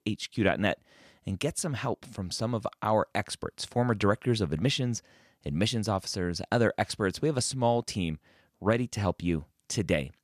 and get some help from some of our experts, former directors of admissions, admissions officers, other experts. We have a small team ready to help you today.